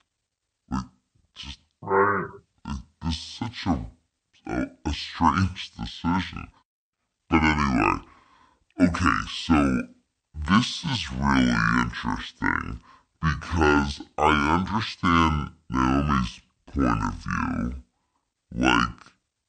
Like, just right, like this is such a, a, a strange decision, but anyway. Okay, so this is really interesting because I understand Naomi's point of view. Like,